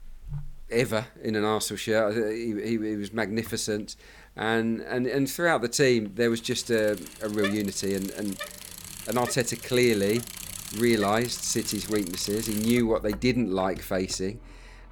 ever in an Arsenal shirt. He, he, he was magnificent. And, and, and throughout the team, there was just a, a real unity. And, and, and Arteta clearly realised City's weaknesses. He knew what they didn't like facing.